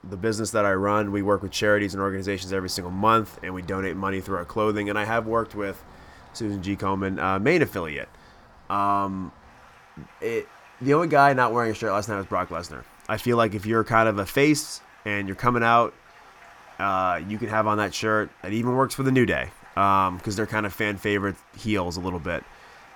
The business that I run, we work with charities and organizations every single month and we donate money through our clothing and I have worked with Susan G. Komen, uh, main affiliate. Um, it, the only guy not wearing a shirt last night was Brock Lesnar. I feel like if you're kind of a face and you're coming out, uh, you can have on that shirt. It even works for the New Day. Um, cause they're kind of fan favorite heels a little bit,